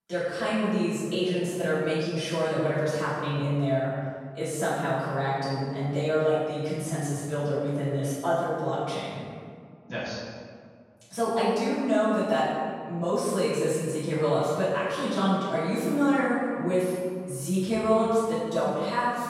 They're kind of these agents that are making sure that whatever's happening in there is somehow correct. And, and they are like the consensus builder within this other blockchain. Yes so i do know that that mostly exists in zk rollups but actually john are you familiar with zk rollups that don't have